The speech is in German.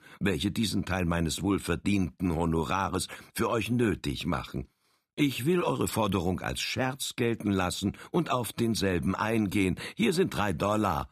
welche diesen Teil meines wohlverdienten Honorares für euch nötig machen. Ich will eure Forderung als Scherz gelten lassen und auf denselben eingehen. Hier sind drei Dollar.